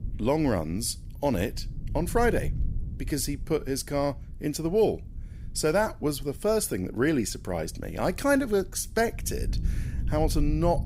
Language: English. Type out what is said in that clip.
long runs. On it on Friday because he put his car into the wall. So that was the first thing that really surprised me. I kind of expected. Hamilton not